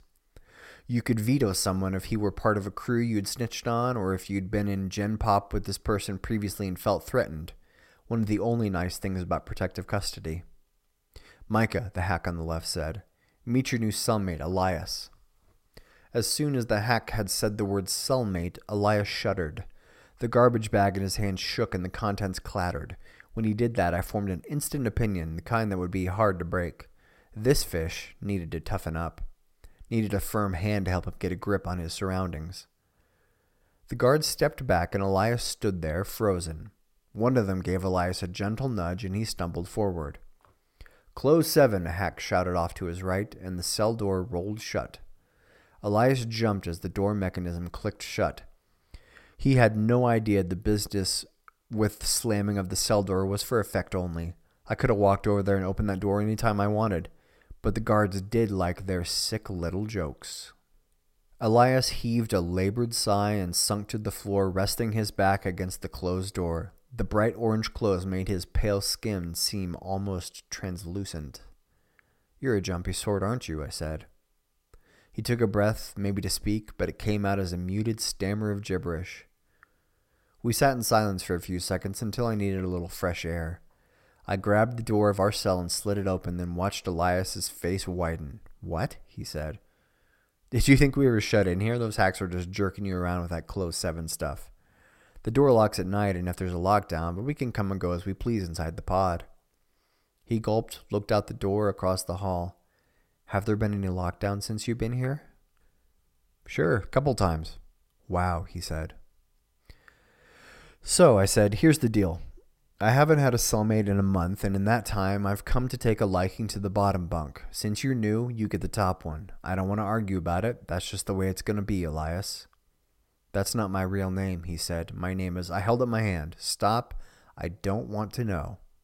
you could veto someone if he were part of a crew you'd snitched on or if you'd been in gen pop with this person previously and felt threatened one of the only nice things about protective custody micah the hack on the left said meet your new cellmate elias. As soon as the hack had said the word "cellmate," Elias shuddered. The garbage bag in his hand shook, and the contents clattered. When he did that, I formed an instant opinion—the kind that would be hard to break. This fish needed to toughen up; needed a firm hand to help him get a grip on his surroundings. The guards stepped back, and Elias stood there frozen. One of them gave Elias a gentle nudge, and he stumbled forward. Close seven! A hack shouted off to his right, and the cell door rolled shut. Elias jumped as the door mechanism clicked shut. He had no idea the business with slamming of the cell door was for effect only. I could have walked over there and opened that door any time I wanted, but the guards did like their sick little jokes. Elias heaved a laboured sigh and sunk to the floor, resting his back against the closed door. The bright orange clothes made his pale skin seem almost translucent. You're a jumpy sort, aren't you? I said. He took a breath, maybe to speak, but it came out as a muted stammer of gibberish. We sat in silence for a few seconds, until I needed a little fresh air. I grabbed the door of our cell and slid it open, then watched Elias's face widen. What? He said. Did you think we were shut in here? Those hacks are just jerking you around with that Close 7 stuff. The door locks at night and if there's a lockdown, but we can come and go as we please inside the pod. He gulped, looked out the door, across the hall. Have there been any lockdowns since you've been here? Sure, a couple times. Wow, he said. So, I said, here's the deal. I haven't had a cellmate in a month, and in that time, I've come to take a liking to the bottom bunk. Since you're new, you get the top one. I don't want to argue about it. That's just the way it's going to be, Elias. That's not my real name, he said. My name is. I held up my hand. Stop. I don't want to know.